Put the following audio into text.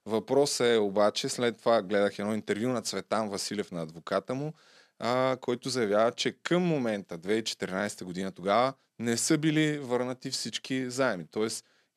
Въпросът е обаче, след това гледах едно интервю на Цветан Василев на адвоката му, а, който заявява, че към момента, 2014 година тогава, не са били върнати всички заеми